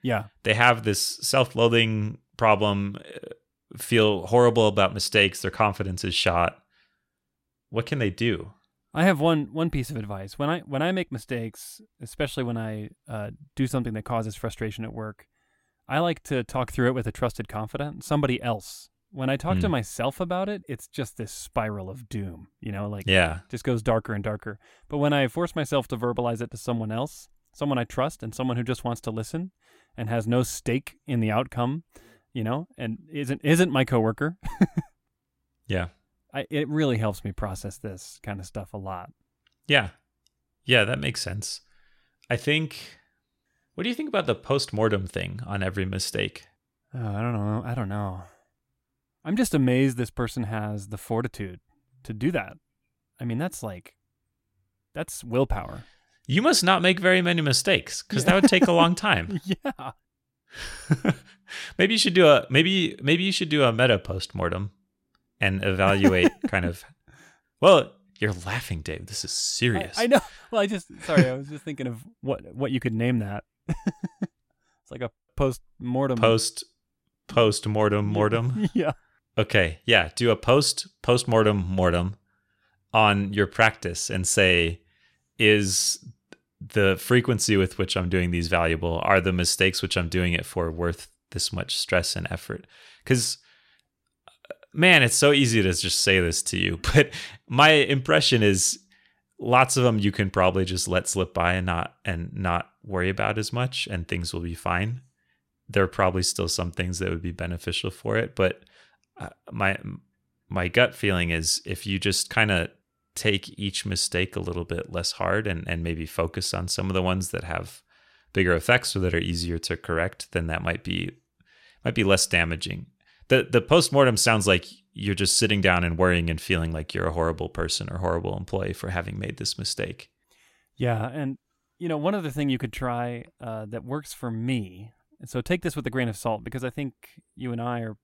yeah they have this self-loathing problem feel horrible about mistakes their confidence is shot what can they do I have one, one piece of advice when I when I make mistakes, especially when I uh, do something that causes frustration at work, I like to talk through it with a trusted confidant somebody else when I talk mm. to myself about it, it's just this spiral of doom you know like yeah, just goes darker and darker. but when I force myself to verbalize it to someone else, someone I trust and someone who just wants to listen and has no stake in the outcome you know and isn't isn't my coworker yeah. I, it really helps me process this kind of stuff a lot. Yeah, yeah, that makes sense. I think. What do you think about the post mortem thing on every mistake? Uh, I don't know. I don't know. I'm just amazed this person has the fortitude to do that. I mean, that's like that's willpower. You must not make very many mistakes, because yeah. that would take a long time. Yeah. maybe you should do a maybe maybe you should do a meta post mortem and evaluate kind of well you're laughing dave this is serious I, I know well i just sorry i was just thinking of what what you could name that it's like a post-mortem. post mortem post post mortem mortem yeah okay yeah do a post post mortem mortem on your practice and say is the frequency with which i'm doing these valuable are the mistakes which i'm doing it for worth this much stress and effort because man it's so easy to just say this to you but my impression is lots of them you can probably just let slip by and not and not worry about as much and things will be fine there are probably still some things that would be beneficial for it but my my gut feeling is if you just kind of take each mistake a little bit less hard and and maybe focus on some of the ones that have bigger effects or that are easier to correct then that might be might be less damaging the, the post-mortem sounds like you're just sitting down and worrying and feeling like you're a horrible person or horrible employee for having made this mistake yeah and you know one other thing you could try uh, that works for me so take this with a grain of salt because i think you and i are